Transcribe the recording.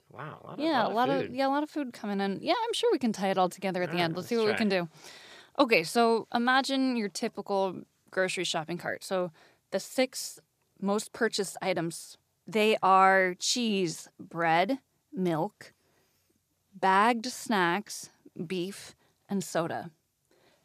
Wow, yeah, a lot, of yeah, lot, of, a lot food. of yeah, a lot of food coming in. Yeah, I'm sure we can tie it all together at the right, end. Let's, let's see what try. we can do. Okay, so imagine your typical grocery shopping cart. So the six most purchased items they are cheese, bread, milk, bagged snacks, beef, and soda.